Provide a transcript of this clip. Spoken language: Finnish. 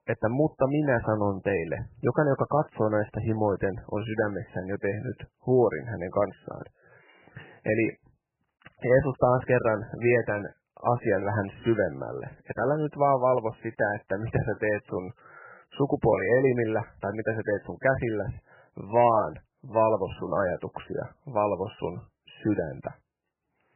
että mutta minä sanon teille, jokainen joka katsoo näistä himoiten on sydämessään jo tehnyt huorin hänen kanssaan. Eli Jeesus taas kerran vietän asian vähän syvemmälle. Etällä nyt vaan valvo sitä, että mitä sä teet sun sukupuolielimillä tai mitä sä teet sun käsilläs, vaan valvo sun ajatuksia, valvo sun sydäntä.